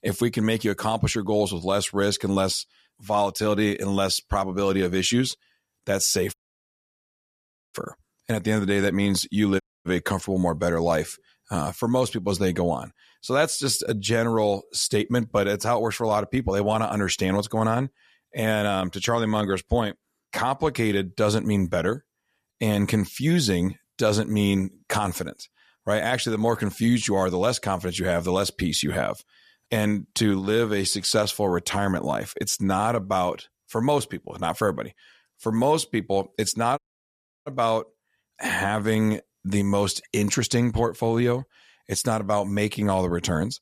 If we can make you accomplish your goals with less risk and less volatility and less probability of issues, that's safer. And at the end of the day, that means you live a comfortable, more better life uh, for most people as they go on. So that's just a general statement, but it's how it works for a lot of people. They want to understand what's going on and um, to charlie munger's point, complicated doesn't mean better, and confusing doesn't mean confidence. right, actually, the more confused you are, the less confidence you have, the less peace you have. and to live a successful retirement life, it's not about, for most people, not for everybody, for most people, it's not about having the most interesting portfolio, it's not about making all the returns,